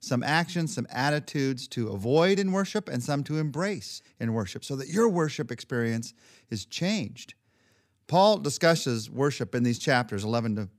some actions, some attitudes to avoid in worship, and some to embrace in worship so that your worship experience is changed. Paul discusses worship in these chapters 11 to